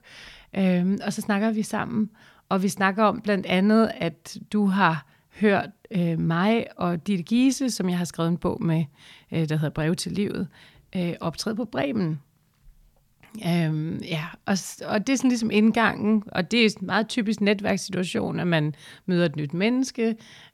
Øh, og så snakker vi sammen, og vi snakker om blandt andet, at du har hørt øh, mig og Ditte Gise, som jeg har skrevet en bog med, øh, der hedder Brev til livet, øh, optræde på Bremen. Øhm, ja, og, og det er sådan ligesom indgangen, og det er en meget typisk netværkssituation, at man møder et nyt menneske,